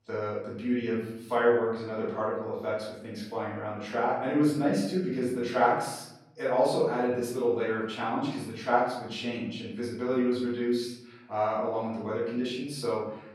the the beauty of fireworks and other particle effects with things flying around the track. And it was nice too because the tracks—it also added this little layer of challenge because the tracks would change and visibility was reduced uh, along with the weather conditions. So